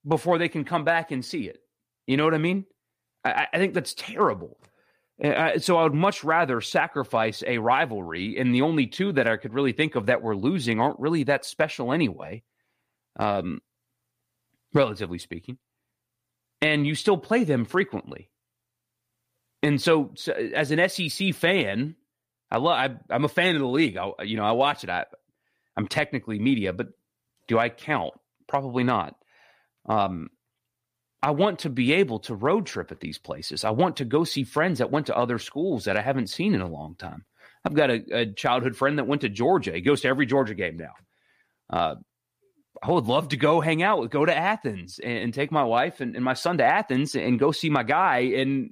before they can come back and see it. You know what I mean? I, I think that's terrible. Uh, so I would much rather sacrifice a rivalry. And the only two that I could really think of that we're losing aren't really that special anyway, um, relatively speaking and you still play them frequently and so, so as an sec fan i love I, i'm a fan of the league I, you know i watch it i am technically media but do i count probably not um i want to be able to road trip at these places i want to go see friends that went to other schools that i haven't seen in a long time i've got a, a childhood friend that went to georgia he goes to every georgia game now uh I would love to go hang out, go to Athens and take my wife and, and my son to Athens and go see my guy and